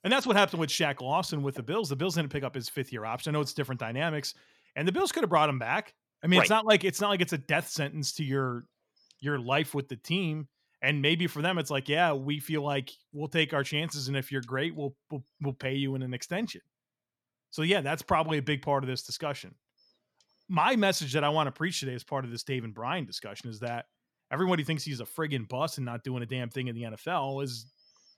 And that's what happened with Shaq Lawson with the Bills. The Bills didn't pick up his fifth year option. I know it's different dynamics, and the Bills could have brought him back. I mean, it's right. not like it's not like it's a death sentence to your your life with the team. And maybe for them, it's like, yeah, we feel like we'll take our chances, and if you're great, we'll, we'll we'll pay you in an extension. So yeah, that's probably a big part of this discussion. My message that I want to preach today, as part of this Dave and Brian discussion, is that everybody thinks he's a friggin' bus and not doing a damn thing in the NFL is